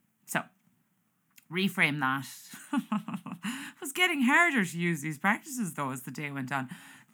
So reframe that. it was getting harder to use these practices, though, as the day went on.